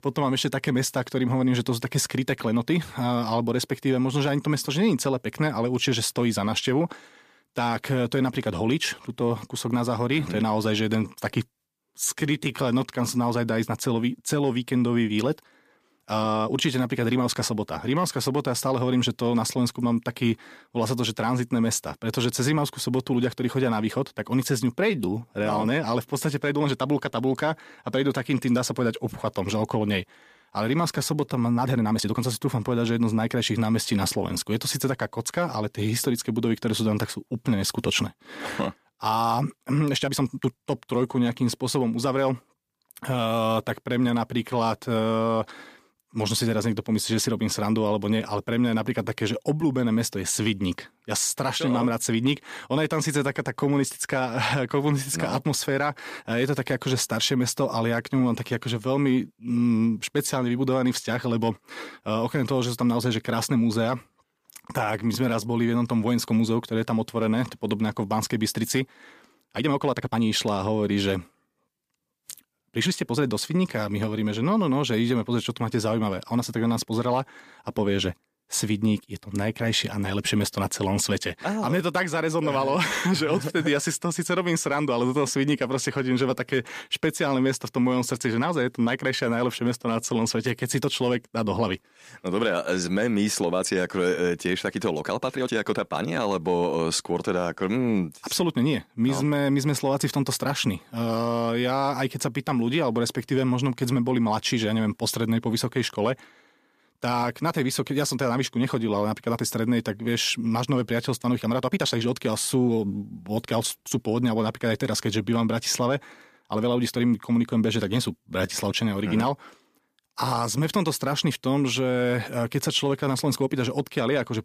potom mám ešte také mesta, ktorým hovorím, že to sú také skryté klenoty, a, alebo respektíve možno že ani to mesto že nie je celé pekné, ale určite že stojí za naštevu. Tak e, to je napríklad Holič, túto kusok na zahori, mm-hmm. to je naozaj že jeden taký z Critical Not kam sa naozaj dá ísť na celový, celo výlet. Uh, určite napríklad Rímavská sobota. Rímavská sobota, ja stále hovorím, že to na Slovensku mám taký, volá sa to, že tranzitné mesta. Pretože cez Rímavskú sobotu ľudia, ktorí chodia na východ, tak oni cez ňu prejdú reálne, ale v podstate prejdú len, že tabulka, tabulka a prejdú takým tým, dá sa povedať, obchvatom, že okolo nej. Ale Rímavská sobota má nádherné námestie. Dokonca si dúfam povedať, že je jedno z najkrajších námestí na Slovensku. Je to síce taká kocka, ale tie historické budovy, ktoré sú tam, tak sú úplne neskutočné. Hm. A ešte aby som tú top trojku nejakým spôsobom uzavrel, e, tak pre mňa napríklad, e, možno si teraz niekto pomyslí, že si robím srandu alebo nie, ale pre mňa je napríklad také, že oblúbené mesto je Svidník. Ja strašne toho. mám rád Svidník. Ona je tam síce taká tá komunistická, komunistická no. atmosféra, e, je to také ako, že staršie mesto, ale ja k ňu mám taký ako, že veľmi mm, špeciálny vybudovaný vzťah, lebo e, okrem toho, že sú tam naozaj že krásne múzea, tak, my sme raz boli v jednom tom vojenskom múzeu, ktoré je tam otvorené, podobné ako v Banskej Bystrici. A ideme okolo a taká pani išla a hovorí, že prišli ste pozrieť do Svidníka a my hovoríme, že no, no, no, že ideme pozrieť, čo tu máte zaujímavé. A ona sa tak na nás pozerala a povie, že Svidník je to najkrajšie a najlepšie mesto na celom svete. Ahoj. A mne to tak zarezonovalo, Ahoj. že odvtedy, ja si z toho síce robím srandu, ale do toho Svidníka proste chodím, že má také špeciálne miesto v tom mojom srdci, že naozaj je to najkrajšie a najlepšie mesto na celom svete, keď si to človek dá do hlavy. No dobre, a sme my Slováci ako tiež takíto lokalpatrioti, ako tá pani, alebo skôr teda... Ako... Absolútne nie, my sme, no. my sme Slováci v tomto strašní. Ja aj keď sa pýtam ľudí, alebo respektíve možno keď sme boli mladší, že ja neviem, postrednej po vysokej škole tak na tej vysokej, ja som teda na výšku nechodil, ale napríklad na tej strednej, tak vieš, máš nové priateľstvo, nových kamarátov a pýtaš sa ich, že odkiaľ sú, odkiaľ sú pôvodne, alebo napríklad aj teraz, keďže bývam v Bratislave, ale veľa ľudí, s ktorými komunikujem beže, tak nie sú bratislavčania originál. Mhm. A sme v tomto strašní v tom, že keď sa človeka na Slovensku opýta, že odkiaľ je, akože